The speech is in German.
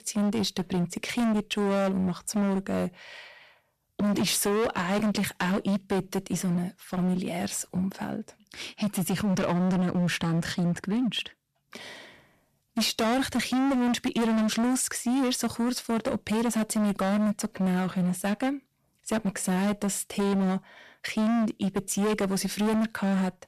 ist. da bringt sie die Kinder zur Schule und macht Morgen und ist so eigentlich auch eingebettet in so ein familiäres Umfeld. Hätte sie sich unter anderen Umständen Kind gewünscht? Wie stark der Kinderwunsch bei ihr am Schluss war, so kurz vor der OP, das hat sie mir gar nicht so genau sagen. Sie hat mir gesagt, dass das Thema Kind in Beziehungen, wo sie früher hatte,